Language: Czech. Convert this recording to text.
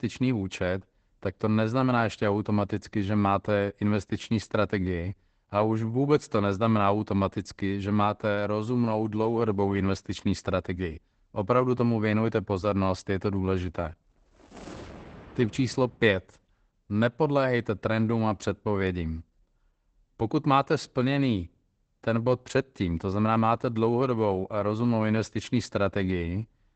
účet, tak to neznamená ještě automaticky, že máte investiční strategii a už vůbec to neznamená automaticky, že máte rozumnou dlouhodobou investiční strategii. Opravdu tomu věnujte pozornost, je to důležité. Tip číslo 5. Nepodléhejte trendům a předpovědím. Pokud máte splněný ten bod předtím, to znamená máte dlouhodobou a rozumnou investiční strategii,